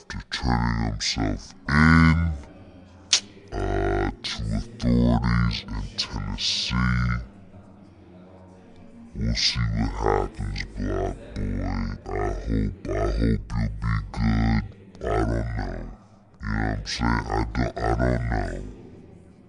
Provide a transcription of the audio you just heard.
turning himself in uh, to authorities in tennessee we'll see what happens black boy i hope i hope you'll be good i don't know you know what i'm saying i don't i don't know